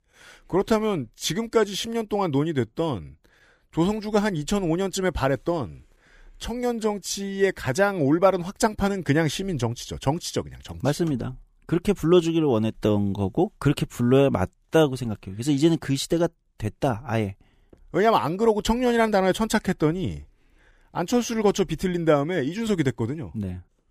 그렇다면 지금까지 10년 동안 논의됐던 조성주가 한 2005년쯤에 발했던 청년 정치의 가장 올바른 확장판은 그냥 시민 정치죠. 정치죠, 그냥 정치. 맞습니다. 그렇게 불러주기를 원했던 거고, 그렇게 불러야 맞다고 생각해요. 그래서 이제는 그 시대가 됐다, 아예. 왜냐면 하안 그러고 청년이라는 단어에 천착했더니, 안철수를 거쳐 비틀린 다음에 이준석이 됐거든요. 네.